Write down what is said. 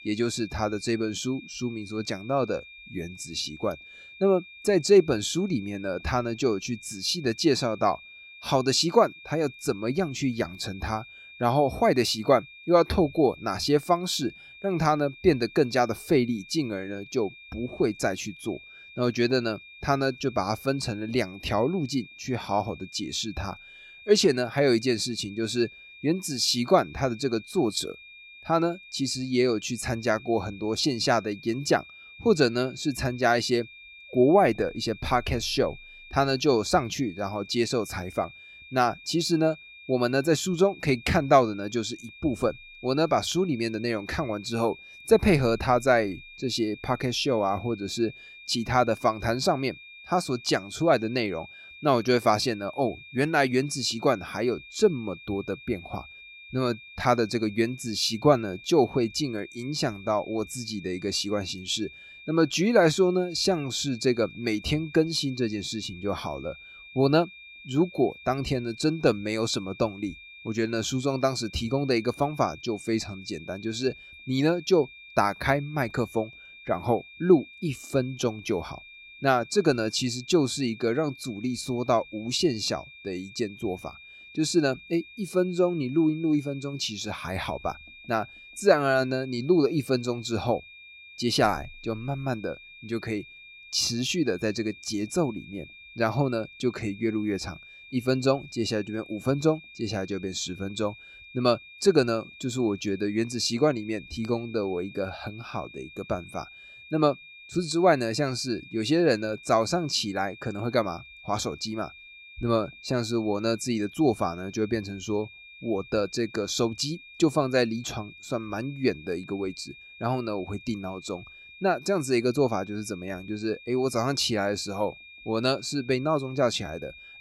也就是他的这本书书名所讲到的《原子习惯》。那么，在这本书里面呢，他呢就有去仔细的介绍到好的习惯，他要怎么样去养成它。然后坏的习惯又要透过哪些方式让它呢变得更加的费力，进而呢就不会再去做。那我觉得呢，他呢就把它分成了两条路径去好好的解释它。而且呢，还有一件事情就是《原子习惯》它的这个作者，他呢其实也有去参加过很多线下的演讲，或者呢是参加一些国外的一些 Podcast show，他呢就上去然后接受采访。那其实呢。我们呢，在书中可以看到的呢，就是一部分。我呢，把书里面的内容看完之后，再配合他在这些 pocket show 啊，或者是其他的访谈上面，他所讲出来的内容，那我就会发现呢，哦，原来原子习惯还有这么多的变化。那么，他的这个原子习惯呢，就会进而影响到我自己的一个习惯形式。那么，举例来说呢，像是这个每天更新这件事情就好了。我呢。如果当天呢真的没有什么动力，我觉得呢，书中当时提供的一个方法就非常的简单，就是你呢就打开麦克风，然后录一分钟就好。那这个呢，其实就是一个让阻力缩到无限小的一件做法，就是呢，哎，一分钟你录音录一分钟，其实还好吧。那自然而然呢，你录了一分钟之后，接下来就慢慢的，你就可以持续的在这个节奏里面。然后呢，就可以越录越长，一分钟，接下来就变五分钟，接下来就变十分钟。那么这个呢，就是我觉得《原子习惯》里面提供的我一个很好的一个办法。那么除此之外呢，像是有些人呢，早上起来可能会干嘛？划手机嘛。那么像是我呢，自己的做法呢，就会变成说，我的这个手机就放在离床算蛮远的一个位置，然后呢，我会定闹钟。那这样子的一个做法就是怎么样？就是诶，我早上起来的时候。我呢是被闹钟叫起来的